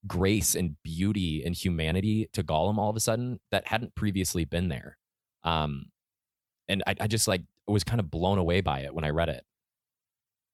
grace and beauty and humanity to gollum all of a sudden that hadn't previously been there um and i i just like was kind of blown away by it when i read it